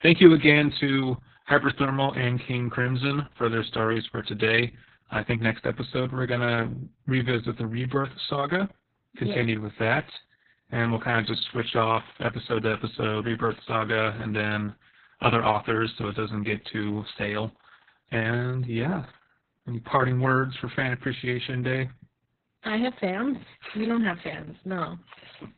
Thank you again to Hyperthermal and King Crimson for their stories for today i think next episode we're going to revisit the rebirth saga continue yes. with that and we'll kind of just switch off episode to episode rebirth saga and then other authors so it doesn't get too stale and yeah any parting words for fan appreciation day i have fans we don't have fans no